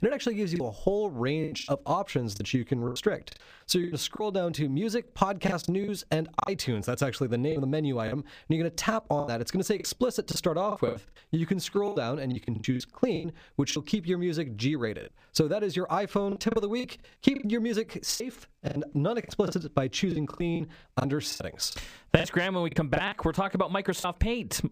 it actually gives you a whole range of options that you can restrict. So you're gonna scroll down to music, podcast news, and iTunes. That's actually the name of the menu item, and you're gonna tap on that. It's gonna say explicit to start off with. You can scroll down and you can choose clean, which will keep your music G-rated. So that is your iPhone tip of the week. Keep your music safe and non-explicit by choosing clean. Under settings. Thanks, Graham. When we come back, we're we'll talking about Microsoft Paint.